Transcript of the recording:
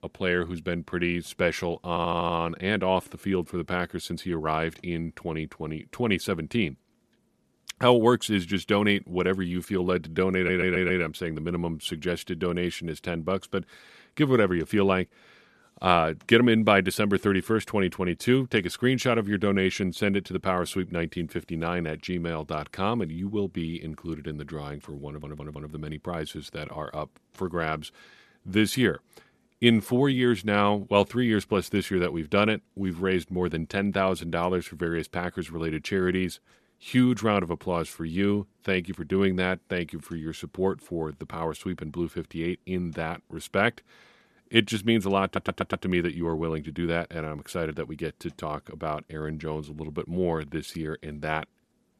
a player who's been pretty special on and off the field for the packers since he arrived in 2020 2017 how it works is just donate whatever you feel led to donate i'm saying the minimum suggested donation is 10 bucks but give whatever you feel like uh, get them in by december 31st 2022 take a screenshot of your donation send it to the powersweep1959 at gmail.com and you will be included in the drawing for one of the many prizes that are up for grabs this year. In four years now, well, three years plus this year that we've done it, we've raised more than $10,000 for various Packers related charities. Huge round of applause for you. Thank you for doing that. Thank you for your support for the Power Sweep and Blue 58 in that respect. It just means a lot to me that you are willing to do that, and I'm excited that we get to talk about Aaron Jones a little bit more this year in that